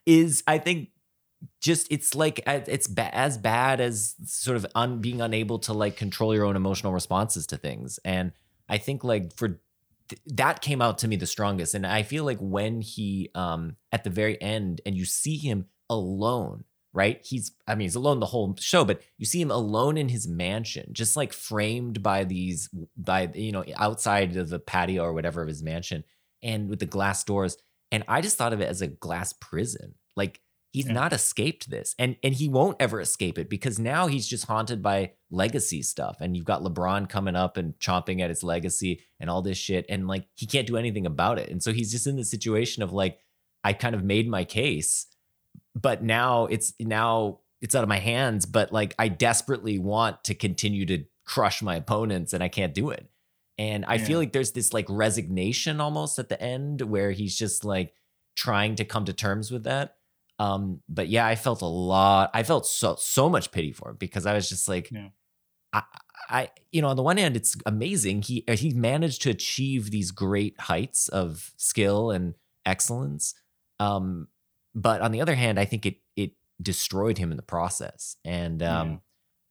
is I think just it's like it's as bad as sort of un, being unable to like control your own emotional responses to things. And I think like for th- that came out to me the strongest. and I feel like when he um, at the very end and you see him alone, right he's i mean he's alone the whole show but you see him alone in his mansion just like framed by these by you know outside of the patio or whatever of his mansion and with the glass doors and i just thought of it as a glass prison like he's yeah. not escaped this and and he won't ever escape it because now he's just haunted by legacy stuff and you've got lebron coming up and chomping at his legacy and all this shit and like he can't do anything about it and so he's just in the situation of like i kind of made my case but now it's now it's out of my hands but like i desperately want to continue to crush my opponents and i can't do it and yeah. i feel like there's this like resignation almost at the end where he's just like trying to come to terms with that um but yeah i felt a lot i felt so so much pity for him because i was just like yeah. i i you know on the one hand it's amazing he he managed to achieve these great heights of skill and excellence um but on the other hand, I think it it destroyed him in the process, and um,